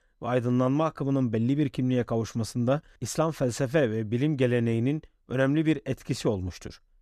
ve Aydınlanma akımının belli bir kimliğe kavuşmasında İslam felsefe ve bilim geleneğinin önemli bir etkisi olmuştur.